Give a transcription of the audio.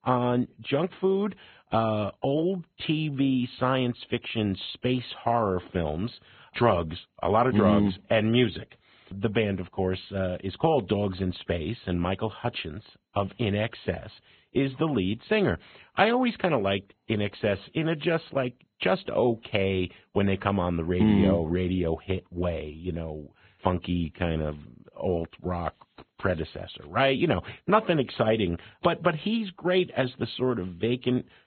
on junk food, uh, old TV science fiction space horror films, drugs, a lot of drugs, mm. and music. The band, of course, uh, is called Dogs in Space, and Michael Hutchins of In Excess is the lead singer. I always kind of liked In Excess in a just like, just okay when they come on the radio hmm. radio hit way you know funky kind of alt rock predecessor right you know nothing exciting but but he's great as the sort of vacant